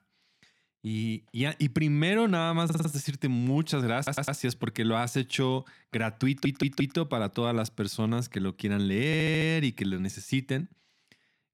Y, y, y primero nada más decirte muchas gracias porque lo has hecho gratuito para todas las personas que lo quieran leer y que lo necesiten.